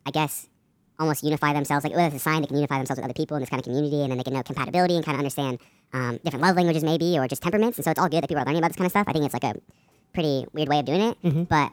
I guess almost unify themselves. Like whether it's a sign they can unify themselves with other people in this kind of community and then they can know compatibility and kind of understand. Um, different love languages maybe or just temperaments and so it's all good that people are learning about this kind of stuff I think it's like a pretty weird way of doing it mm-hmm. but